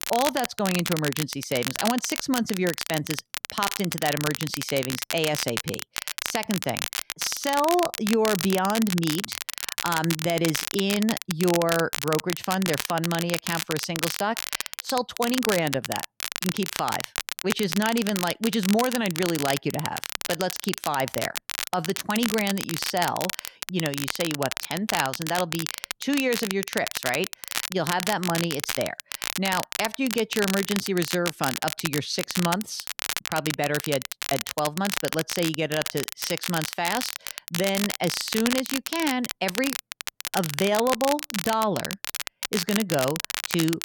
all of that's going into emergency savings. I want six months of your expenses popped into that emergency savings ASAP. Second thing, Sell your Beyond Meat um, that is in your brokerage fund, their fund money account for a single stock. Sell 20 grand of that. You can keep five, which is not even like, which is more than I'd really like you to have, but let's keep five there. Of the 20 grand that you sell, you know, you say you want 10,000, that'll be two years of your trips, right? You'll have that money, it's there. Now, after you get your emergency reserve fund up to your six months, probably better if you had at 12 months but let's say you get it up to 6 months fast then as soon as you can every available dollar is going to go to